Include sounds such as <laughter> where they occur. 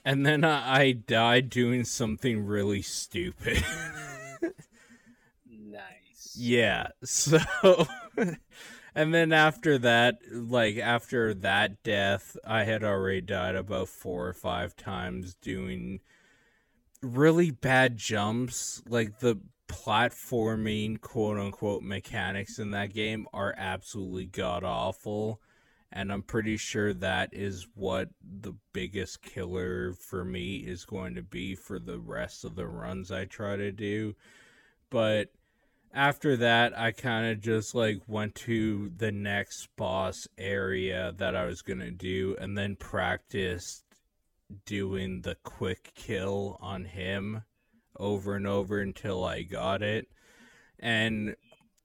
and then i died doing something really stupid <laughs> nice yeah so <laughs> and then after that like after that death i had already died about four or five times doing really bad jumps like the platforming quote-unquote mechanics in that game are absolutely god awful and I'm pretty sure that is what the biggest killer for me is going to be for the rest of the runs I try to do. But after that, I kind of just like went to the next boss area that I was going to do and then practiced doing the quick kill on him over and over until I got it. And